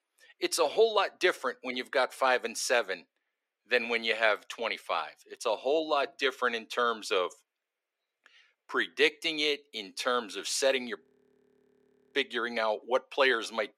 it's a whole lot different when you've got 5 and 7 than when you have 25. It's a whole lot different in terms of predicting it in terms of setting your figuring out what players might